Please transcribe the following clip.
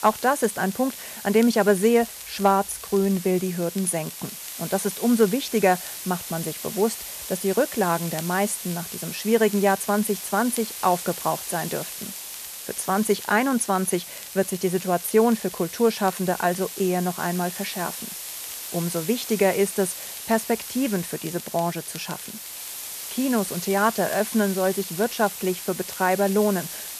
Auch das ist ein Punkt, an dem ich aber sehe, Schwarz-Grün will die Hürden senken. Und das ist umso wichtiger, macht man sich bewusst, dass die Rücklagen der meisten nach diesem schwierigen Jahr 2020 aufgebraucht sein dürften. Für 2021 wird sich die Situation für Kulturschaffende also eher noch einmal verschärfen. Umso wichtiger ist es, Perspektiven für diese Branche zu schaffen. Kinos und Theater öffnen soll sich wirtschaftlich für Betreiber lohnen,